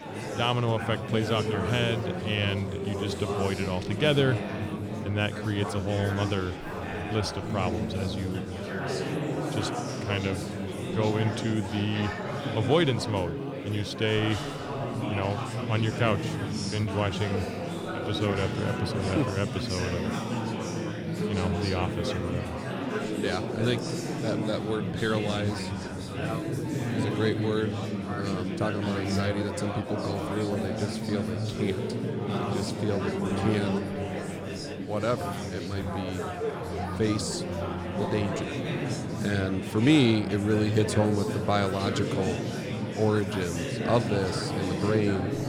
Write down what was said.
domino effect plays out in your head and you just avoid it altogether. And that creates a whole nother list of problems as you just kind of go into the avoidance mode and you stay you know on your couch binge watching episode after episode after episode of you know the office or whatever yeah i think that that word paralyze is a great word i um, talking about anxiety that some people go through where they just feel they can't they just feel they can't whatever it might be face the danger and for me it really hits home with the biological Origins of this in the brain.